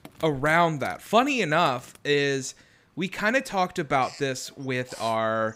around that. Funny enough is we kind of talked about this with our